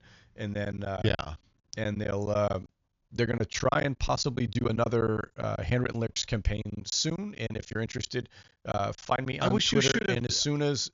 and then uh yeah and they'll uh they're going to try and possibly do another uh, handwritten lyrics campaign soon and if you're interested uh, find me on i wish twitter you should have, and as soon as as